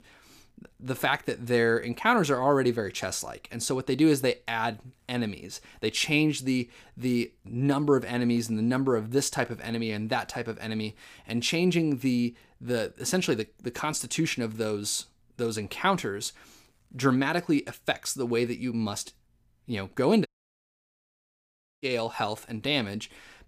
the fact that their encounters are already very chess-like and so what they do is they add enemies they change the the number of enemies and the number of this type of enemy and that type of enemy and changing the the essentially the, the constitution of those those encounters dramatically affects the way that you must you know go into scale health and damage